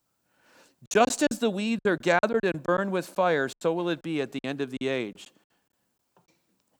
Just as the weeds are gathered and burned with fire, so will it be at the end of the age.